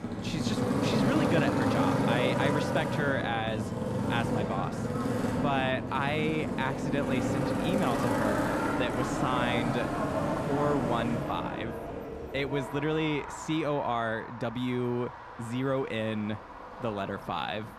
She's just, she's really good at her job. I, I respect her as, as my boss, but I accidentally sent an email to her that was signed core one five. It was literally C-O-R-W zero in the letter five.